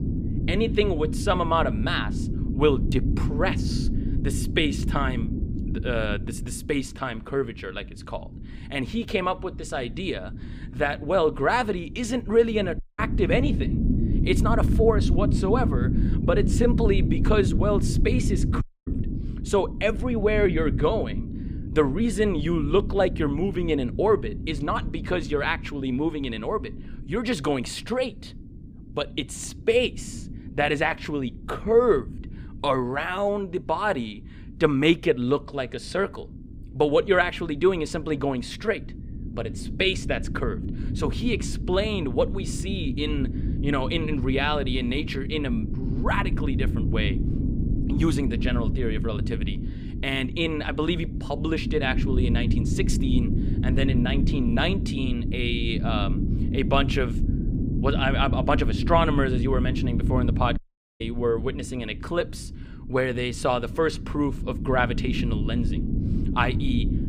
Anything with some amount of mass will depress. The space-time uh, this the space-time curvature like it's called and he came up with this idea that well gravity isn't really an attractive anything it's not a force whatsoever but it's simply because well space is curved so everywhere you're going the reason you look like you're moving in an orbit is not because you're actually moving in an orbit you're just going straight but it's space that is actually curved. Around the body to make it look like a circle, but what you're actually doing is simply going straight but it 's space that's curved so he explained what we see in you know in, in reality in nature in a radically different way using the general theory of relativity and in I believe he published it actually in nineteen sixteen and then in nineteen nineteen a um, a bunch of well, a bunch of astronomers, as you were mentioning before in the podcast, they were witnessing an eclipse where they saw the first proof of gravitational lensing, i.e.,